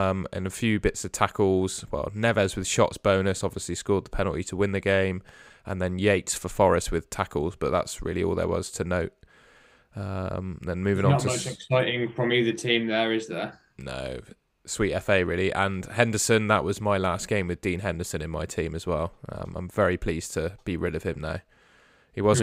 and a few bits of tackles. Well, Neves with shots bonus, obviously scored the penalty to win the game, and then Yates for Forest with tackles. But that's really all there was to note. Um, and then moving not on, not much exciting from either team. There is there no sweet FA really, and Henderson. That was my last game with Dean Henderson in my team as well. Um, I'm very pleased to be rid of him now. He